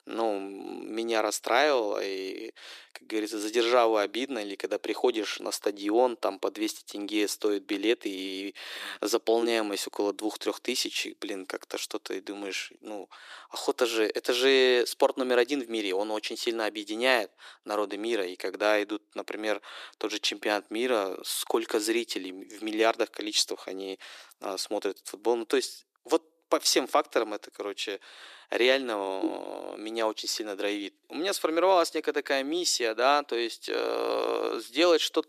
ну, меня расстраивало. и, как говорится, за державу обидно, или когда приходишь на стадион, там по 200 тенге стоят билеты, и заполняемость около 2-3 тысячи, блин, как-то что-то и думаешь, ну, охота же, это же спорт номер один в мире, он очень сильно объединяет народы мира, и когда идут, например, тот же чемпионат мира, сколько зрителей, в миллиардах количествах они смотрят футбол, ну, то есть вот по всем факторам это, короче реально меня очень сильно драйвит. У меня сформировалась некая такая миссия, да, то есть э, сделать